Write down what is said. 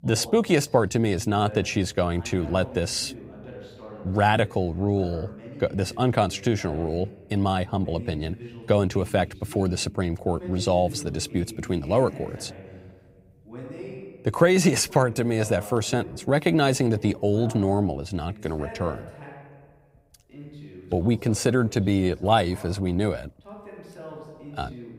the spookiest part to me is not that she's going to let this radical rule, go, this unconstitutional rule, in my humble opinion, go into effect before the Supreme Court resolves the disputes between the lower courts. The craziest part to me is that first sentence recognizing that the old normal is not going to return. What we considered to be life as we knew it uh,